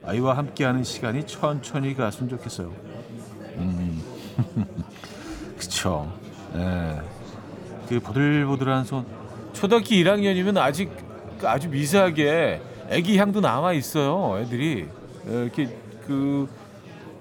아이와 함께하는 시간이 천천히 갔으면 좋겠어요. 음, 그쵸. 에. 네. 그 보들보들한 손 초등학교 (1학년이면) 아직 아주 미세하게 애기 향도 남아 있어요 애들이 이렇게 그~